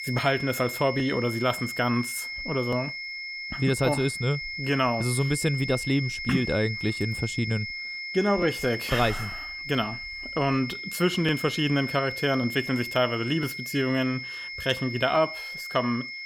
sie behalten es als Hobby oder sie lassen es ganz oder so. Wie das halt so ist, ne? Genau. Also so ein bisschen wie das Leben spielt eigentlich in verschiedenen Bereichen. Genau, richtig. Bereichen. Genau. Und zwischen den verschiedenen Charakteren entwickeln sich teilweise Liebesbeziehungen, brechen wieder ab. Es kommen